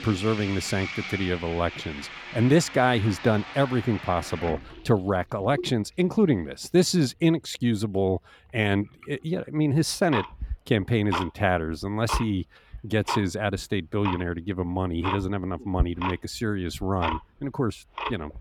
preserving the sanctity of elections. And this guy has done everything possible to wreck elections, including this. This is inexcusable. And I mean, his Senate campaign is in tatters unless he gets his out of state billionaire to give him money. He doesn't have enough money to make a serious run. And of course, you know,